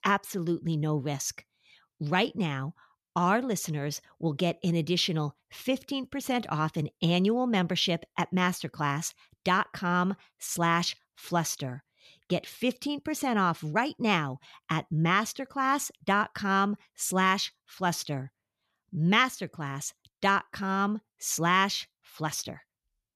absolutely no risk right now our listeners will get an additional 15% off an annual membership at masterclass.com slash Fluster. Get 15% off right now at masterclass.com slash fluster. Masterclass.com slash fluster.